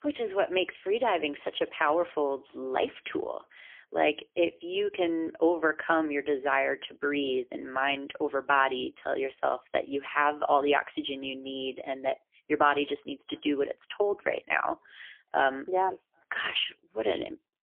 Which is what makes freediving such a powerful life tool. Like, if you can overcome your desire to breathe and mind over body, tell yourself that you have all the oxygen you need and that your body just needs to do what it's told right now. Um, yeah. Gosh, what an